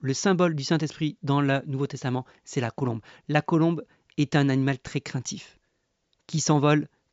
le symbole du Saint-Esprit dans le Nouveau Testament, c'est la colombe. La colombe est un animal très craintif, qui s'envole